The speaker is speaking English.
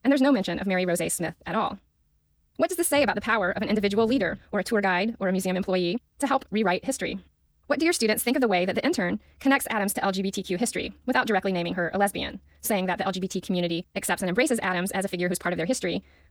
and there's no mention of Mary Rose Smith at all. What does this say about the power of an individual leader, or a tour guide, or a museum employee, to help rewrite history? What do your students think of the way that the intern connects Adams to LGBTQ history without directly naming her a lesbian, saying that the LGBT community Accepts and embraces Adams as a figure who's part of their history